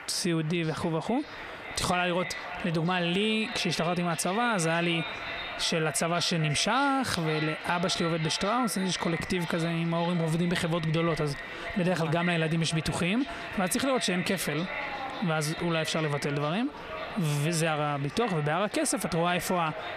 סיעודי וכו' וכו'. את יכולה לראות, לדוגמה, לי, כשהשתחררתי מהצבא, אז היה לי של הצבא שנמשך, ולאבא שלי עובד בשטראוס, יש קולקטיב כזה עם ההורים עובדים בחברות גדולות, אז בדרך כלל okay. גם לילדים יש ביטוחים, ואז צריך לראות שאין כפל, ואז אולי אפשר לבטל דברים. וזה הר הביטוח, ובהר הכסף, את רואה איפה